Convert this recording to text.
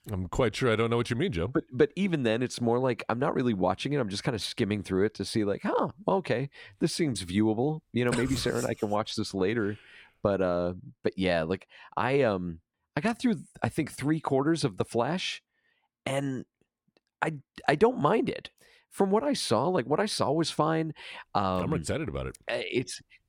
I'm quite sure I don't know what you mean, Joe. But but even then it's more like I'm not really watching it. I'm just kind of skimming through it to see like, huh, okay. This seems viewable. You know, maybe Sarah and I can watch this later. But uh but yeah, like I um I got through I think three quarters of the flash and I I don't mind it. From what I saw, like what I saw was fine. Um, I'm excited about it. It's